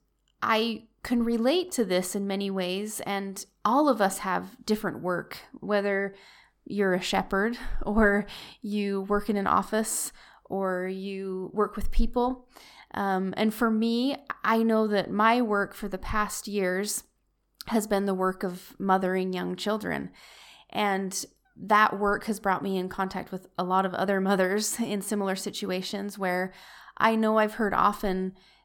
I can relate to this in many ways, and all of us have different work, whether you're a shepherd or you work in an office or you work with people. Um, and for me, I know that my work for the past years has been the work of mothering young children. And that work has brought me in contact with a lot of other mothers in similar situations where I know I've heard often.